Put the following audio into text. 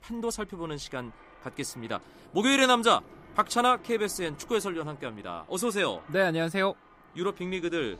판도 살펴보는 시간 갖겠습니다. 목요일의 남자 박찬아 KBSN 축구에 설연 함께합니다. 어서 오세요. 네, 안녕하세요. 유럽 빅리그들